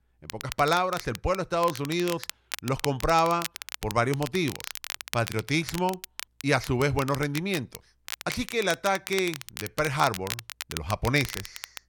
En pocas palabras, el pueblo de Estados Unidos los compraba por varios motivos. Patriotismo y a su vez buenos rendimientos. Así que el ataque de Pearl Harbor. De los japoneses,